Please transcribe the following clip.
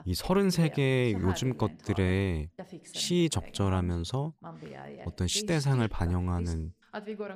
음. 이 33개 요즘 것들의 시 적절하면서, 어떤 시대상을 반영하는